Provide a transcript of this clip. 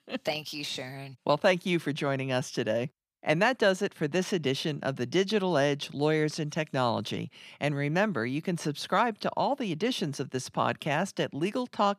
thank you, Sharon. Well, thank you for joining us today. And that does it for this edition of The Digital Edge Lawyers and Technology. And remember, you can subscribe to all the editions of this podcast at